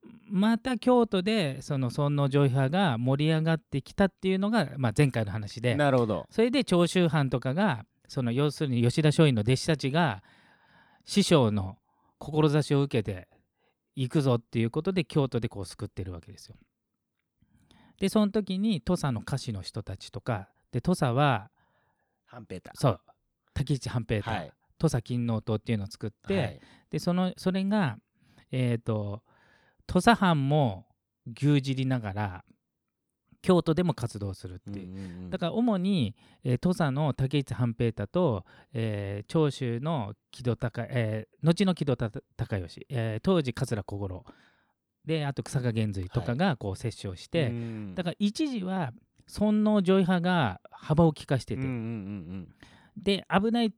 また京都で尊皇攘夷派が盛り上がってきたっていうのが、まあ、前回の話でなるほどそれで長州藩とかがその要するに吉田松陰の弟子たちが師匠の。志を受けて行くぞっていうことで、京都でこう救ってるわけですよ。で、その時に土佐の歌手の人たちとか、で、土佐は。半平太。そう。竹内半平太。土佐勤王党っていうのを作って。はい、で、その、それが。えっ、ー、と。土佐藩も。牛耳りながら。京都でも活動するっていう,、うんうんうん、だから主に、えー、土佐の竹内半平太と、えー、長州の城戸孝、えー、後の木戸孝吉、えー、当時桂小五郎であと草下源祭とかが接種をして、はいうんうん、だから一時は尊王攘夷派が幅を利かしてて、うんうんうんうん、で危ない